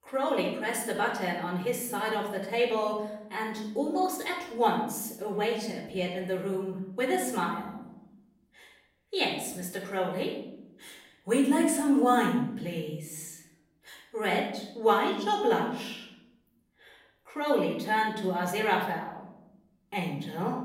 Crowley pressed a button on his side of the table, and almost at once a waiter appeared in the room with a smile. Yes, Mr. Crowley? We'd like some wine, please. Red, white or blush? Crowley turned to Aziraphale. Angel?